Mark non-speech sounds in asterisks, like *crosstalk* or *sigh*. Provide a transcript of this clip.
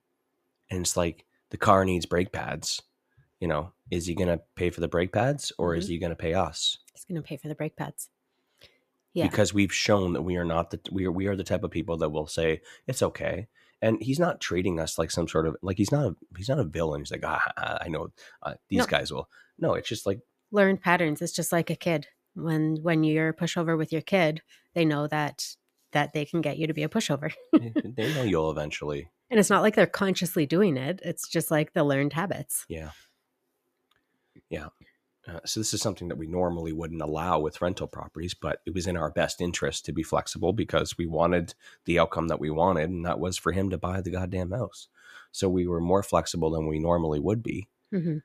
and it's like the car needs brake pads, you know, is he going to pay for the brake pads or mm-hmm. is he going to pay us? He's going to pay for the brake pads. Yeah. because we've shown that we are not the, we are we are the type of people that will say it's okay and he's not treating us like some sort of like he's not a, he's not a villain he's like ah, i know uh, these no. guys will no it's just like learned patterns it's just like a kid when when you're a pushover with your kid they know that that they can get you to be a pushover *laughs* they know you'll eventually and it's not like they're consciously doing it it's just like the learned habits yeah yeah uh, so, this is something that we normally wouldn't allow with rental properties, but it was in our best interest to be flexible because we wanted the outcome that we wanted, and that was for him to buy the goddamn house. So, we were more flexible than we normally would be.